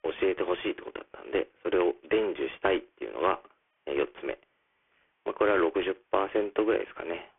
を教えてほしいってことだったんでそれを伝授したいっていうのが4つ目、まあ、これは60%ぐらいですかね